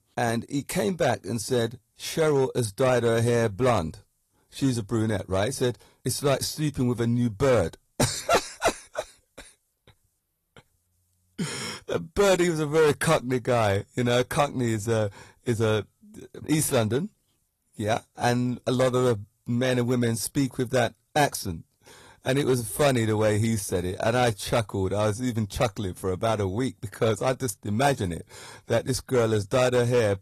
and he came back and said, Cheryl has dyed her hair blonde. She's a brunette, right? He said, It's like sleeping with a new bird. But he was a very Cockney guy, you know, Cockney is a, is a East London, yeah. And a lot of the men and women speak with that accent. And it was funny the way he said it. And I chuckled. I was even chuckling for about a week because I just imagine it that this girl has dyed her hair